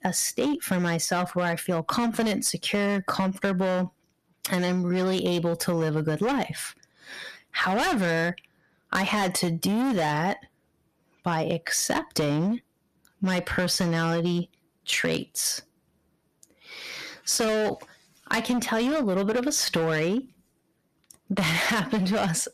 a state for myself where I feel confident, secure, comfortable, and I'm really able to live a good life. However, I had to do that by accepting my personality traits. So, I can tell you a little bit of a story that happened to us